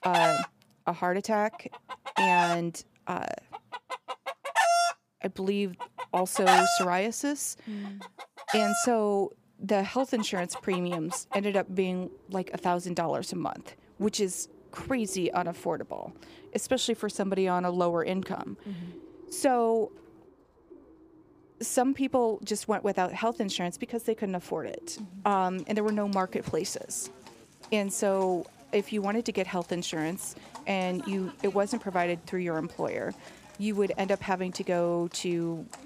a heart attack, and uh, I believe also psoriasis. Mm-hmm. And so the health insurance premiums ended up being like $1,000 a month, which is crazy unaffordable, especially for somebody on a lower income. Mm-hmm. So some people just went without health insurance because they couldn't afford it, mm-hmm. um, and there were no marketplaces. And so... If you wanted to get health insurance and you it wasn't provided through your employer, you would end up having to go to